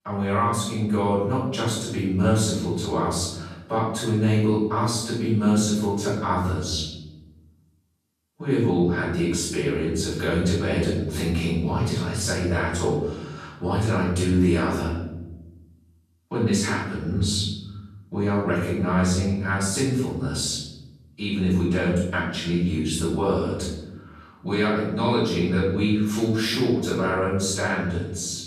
and we are asking God not just to be merciful to us, but to enable us to be merciful to others. We have all had the experience of going to bed and thinking, Why did I say that? or Why did I do the other? When this happens, we are recognizing our sinfulness. Even if we don't actually use the word, we are acknowledging that we fall short of our own standards.